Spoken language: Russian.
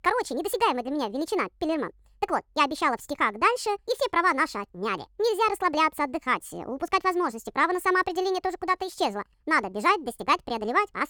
Короче, недосягаемая для меня величина Пелерман. Так вот, я обещала в стихах дальше, и все права наши отняли. Нельзя расслабляться, отдыхать, упускать возможности. Право на самоопределение тоже куда-то исчезло. Надо бежать, достигать, преодолевать.